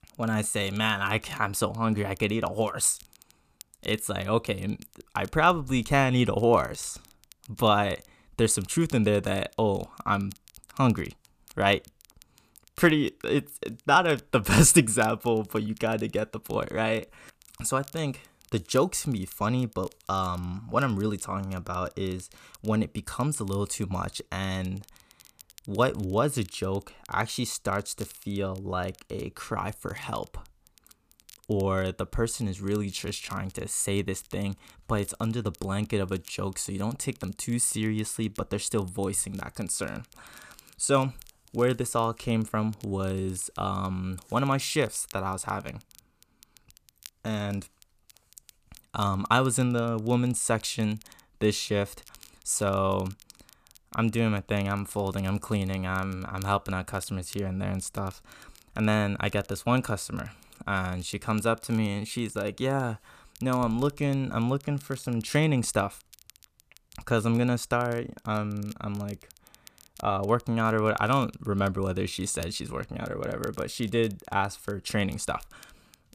when i say man I, i'm so hungry i could eat a horse it's like okay i probably can't eat a horse but there's some truth in there that oh i'm hungry right pretty it's not a, the best example but you gotta get the point right so i think the jokes can be funny but um what i'm really talking about is when it becomes a little too much and what was a joke actually starts to feel like a cry for help. Or the person is really just trying to say this thing, but it's under the blanket of a joke. So you don't take them too seriously, but they're still voicing that concern. So, where this all came from was um, one of my shifts that I was having. And um, I was in the woman's section this shift. So. I'm doing my thing I'm folding I'm cleaning I'm I'm helping out customers here and there and stuff and then I get this one customer and she comes up to me and she's like yeah no I'm looking I'm looking for some training stuff because I'm gonna start um I'm like uh working out or what I don't remember whether she said she's working out or whatever but she did ask for training stuff